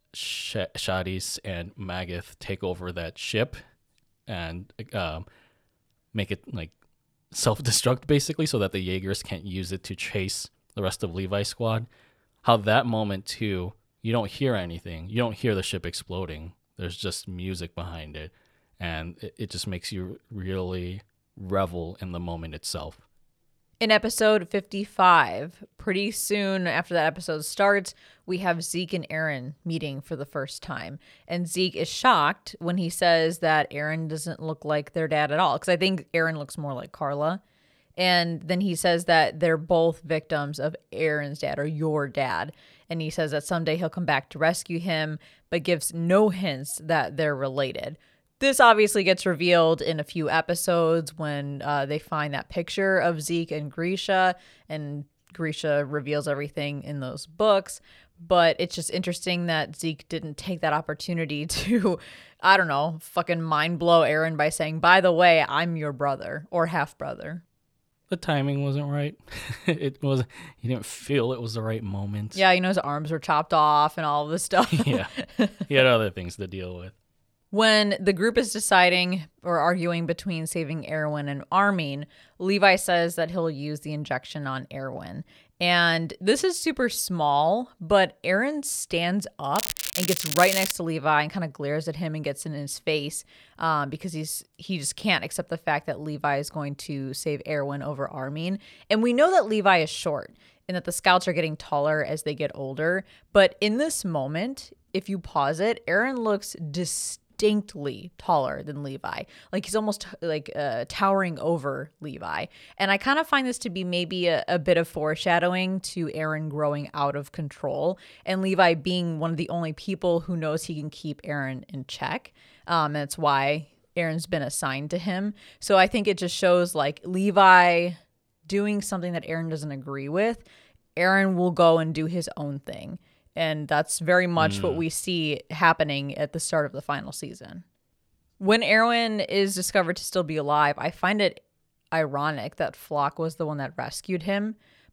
Sh- Shadis and Magath take over that ship and uh, make it like self-destruct basically so that the Jaegers can't use it to chase the rest of Levi's squad how that moment too you don't hear anything you don't hear the ship exploding there's just music behind it and it, it just makes you really revel in the moment itself in episode 55, pretty soon after that episode starts, we have Zeke and Aaron meeting for the first time, and Zeke is shocked when he says that Aaron doesn't look like their dad at all because I think Aaron looks more like Carla. And then he says that they're both victims of Aaron's dad or your dad, and he says that someday he'll come back to rescue him but gives no hints that they're related. This obviously gets revealed in a few episodes when uh, they find that picture of Zeke and Grisha, and Grisha reveals everything in those books. But it's just interesting that Zeke didn't take that opportunity to, I don't know, fucking mind blow Aaron by saying, "By the way, I'm your brother or half brother." The timing wasn't right. it was he didn't feel it was the right moment. Yeah, you know his arms were chopped off and all of this stuff. yeah, he had other things to deal with. When the group is deciding or arguing between saving Erwin and Armin, Levi says that he'll use the injection on Erwin. And this is super small, but Aaron stands up and gets right next to Levi and kind of glares at him and gets in his face um, because he's he just can't accept the fact that Levi is going to save Erwin over Armin. And we know that Levi is short and that the scouts are getting taller as they get older. But in this moment, if you pause it, Aaron looks distinct distinctly taller than Levi. Like he's almost like uh, towering over Levi. and I kind of find this to be maybe a, a bit of foreshadowing to Aaron growing out of control and Levi being one of the only people who knows he can keep Aaron in check. Um, and that's why Aaron's been assigned to him. So I think it just shows like Levi doing something that Aaron doesn't agree with. Aaron will go and do his own thing and that's very much mm. what we see happening at the start of the final season when erwin is discovered to still be alive i find it ironic that flock was the one that rescued him